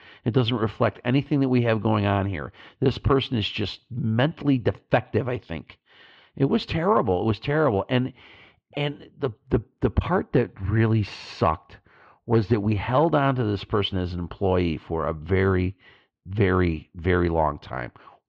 It doesn't reflect anything that we have going on here. This person is just mentally defective, I think. It was terrible. It was terrible. And and the the the part that really sucked was that we held on to this person as an employee for a very very very long time.